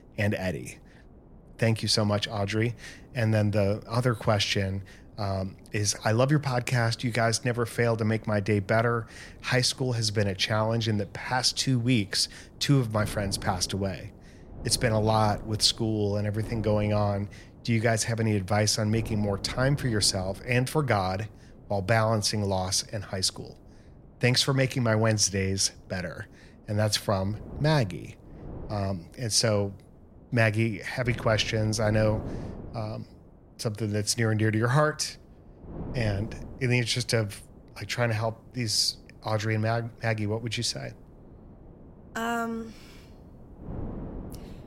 and Eddie. Thank you so much, Audrey. And then the other question. Um, is I love your podcast. You guys never fail to make my day better. High school has been a challenge in the past two weeks. Two of my friends passed away. It's been a lot with school and everything going on. Do you guys have any advice on making more time for yourself and for God while balancing loss and high school? Thanks for making my Wednesdays better. And that's from Maggie. Um, and so, Maggie, heavy questions. I know. Um, something that's near and dear to your heart and in the interest of like trying to help these audrey and Mag, maggie what would you say um